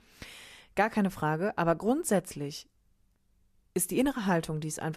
Gar keine Frage. Aber grundsätzlich ist die innere Haltung, die es